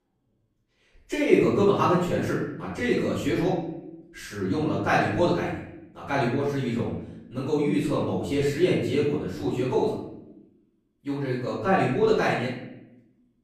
，这个哥本哈根诠释啊，这个学说使用了概率波的概念啊，概率波是一种能够预测某些实验结果的数学构造，用这个概率波的概念